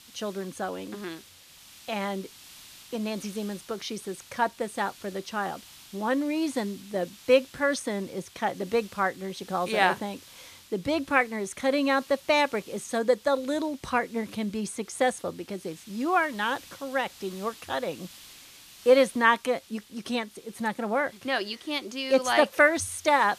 children sewing, mm-hmm. and in Nancy Zeeman's book, she says, "Cut this out for the child." One reason the big person is cut, the big partner, she calls yeah. it, I think, the big partner is cutting out the fabric is so that the little partner can be successful. Because if you are not correct in your cutting. It is not going you you can't it's not going to work. No, you can't do it's like It's the first